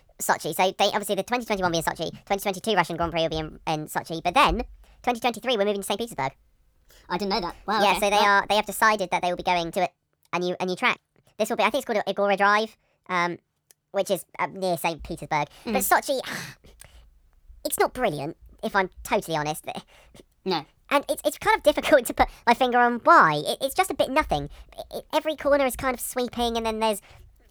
Sochi so they obviously the 2021 will be in Sochi 2022 Russian Grand Prix will be in in Sochi but then 2023 we're moving to St. Petersburg I didn't know that. Wow. Yeah. Okay. So they wow. are. They have decided that they will be going to a, a new a new track. This will be. I think it's called a, a Drive, Drive, um, which is uh, near Saint Petersburg. Mm-hmm. But Sochi, ah, it's not brilliant. If I'm totally honest, no. And it's it's kind of difficult to put my finger on why. It, it's just a bit nothing. It, it, every corner is kind of sweeping and then there's